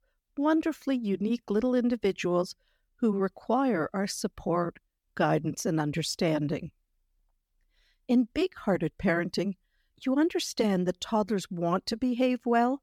wonderfully unique little individuals who require our support, guidance, and understanding. In big hearted parenting, you understand that toddlers want to behave well,